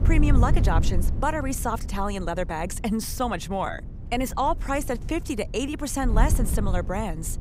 premium luggage options, buttery soft Italian leather bags, and so much more. And is all priced at fifty to eighty percent less than similar brands.